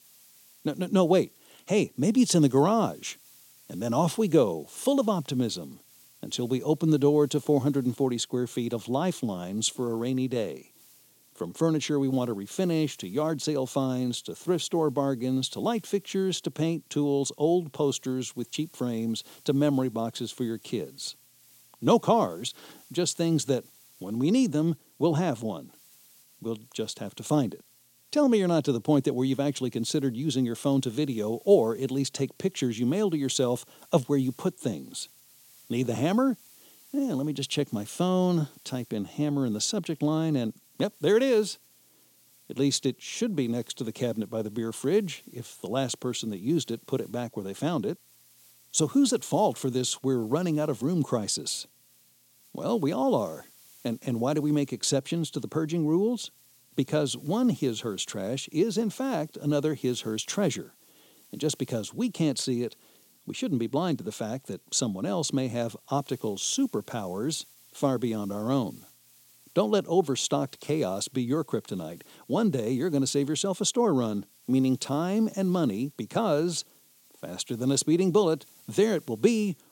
No no no wait. Hey, maybe it's in the garage. And then off we go, full of optimism until we open the door to 440 square feet of lifelines for a rainy day from furniture we want to refinish to yard sale finds to thrift store bargains to light fixtures to paint tools old posters with cheap frames to memory boxes for your kids no cars just things that when we need them we'll have one we'll just have to find it tell me you're not to the point that where you've actually considered using your phone to video or at least take pictures you mail to yourself of where you put things Need the hammer? Eh, let me just check my phone. Type in "hammer" in the subject line, and yep, there it is. At least it should be next to the cabinet by the beer fridge. If the last person that used it put it back where they found it, so who's at fault for this? We're running out of room crisis. Well, we all are. And and why do we make exceptions to the purging rules? Because one his hers trash is in fact another his hers treasure, and just because we can't see it. We shouldn't be blind to the fact that someone else may have optical superpowers far beyond our own. Don't let overstocked chaos be your kryptonite. One day you're going to save yourself a store run, meaning time and money, because faster than a speeding bullet, there it will be